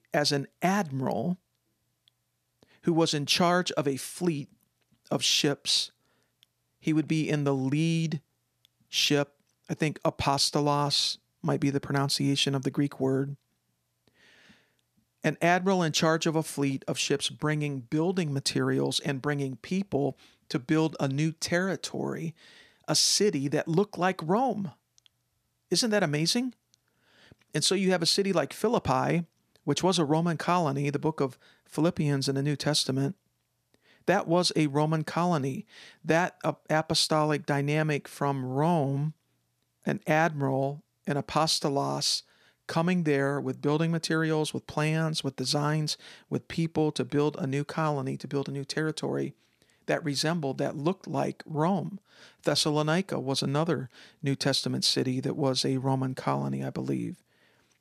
as an admiral who was in charge of a fleet of ships. He would be in the lead ship. I think Apostolos might be the pronunciation of the Greek word. An admiral in charge of a fleet of ships bringing building materials and bringing people to build a new territory, a city that looked like Rome. Isn't that amazing? And so you have a city like Philippi, which was a Roman colony, the book of Philippians in the New Testament that was a roman colony that uh, apostolic dynamic from rome an admiral an apostolos coming there with building materials with plans with designs with people to build a new colony to build a new territory that resembled that looked like rome. thessalonica was another new testament city that was a roman colony i believe